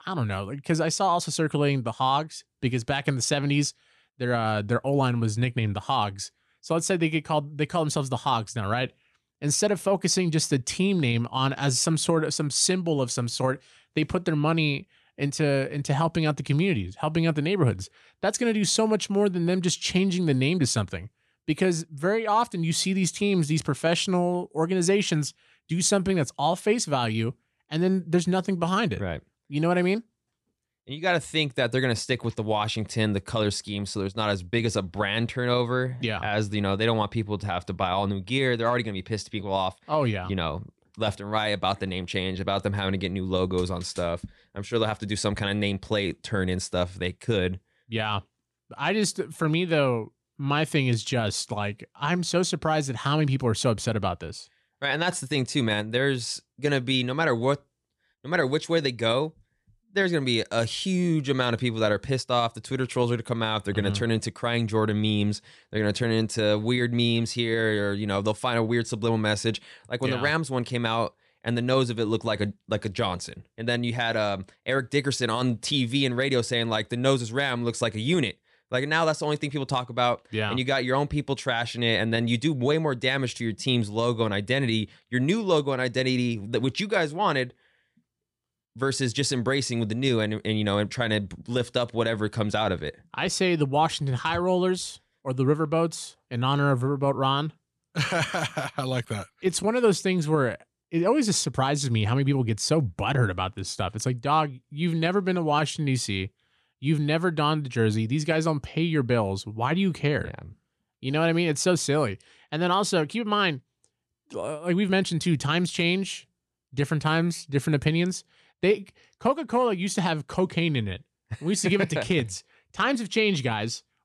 know, because like, I saw also circulating the Hogs because back in the 70s their uh, their O-line was nicknamed the Hogs. So let's say they get called they call themselves the Hogs now, right? Instead of focusing just the team name on as some sort of some symbol of some sort, they put their money into into helping out the communities, helping out the neighborhoods. That's going to do so much more than them just changing the name to something because very often you see these teams these professional organizations do something that's all face value and then there's nothing behind it right you know what i mean and you got to think that they're going to stick with the washington the color scheme so there's not as big as a brand turnover Yeah. as you know they don't want people to have to buy all new gear they're already going to be pissed people off oh yeah you know left and right about the name change about them having to get new logos on stuff i'm sure they'll have to do some kind of nameplate turn in stuff if they could yeah i just for me though my thing is just like, I'm so surprised at how many people are so upset about this. Right. And that's the thing, too, man. There's going to be no matter what, no matter which way they go, there's going to be a huge amount of people that are pissed off. The Twitter trolls are to come out. They're going to mm-hmm. turn into crying Jordan memes. They're going to turn into weird memes here or, you know, they'll find a weird subliminal message like when yeah. the Rams one came out and the nose of it looked like a like a Johnson. And then you had um, Eric Dickerson on TV and radio saying like the nose is Ram looks like a unit. Like now that's the only thing people talk about. Yeah. And you got your own people trashing it. And then you do way more damage to your team's logo and identity, your new logo and identity that which you guys wanted, versus just embracing with the new and, and you know and trying to lift up whatever comes out of it. I say the Washington High Rollers or the Riverboats in honor of Riverboat Ron. I like that. It's one of those things where it always just surprises me how many people get so buttered about this stuff. It's like, dog, you've never been to Washington, DC. You've never donned the jersey. These guys don't pay your bills. Why do you care? Yeah. You know what I mean. It's so silly. And then also keep in mind, like we've mentioned too, times change, different times, different opinions. They Coca Cola used to have cocaine in it. We used to give it to kids. times have changed, guys.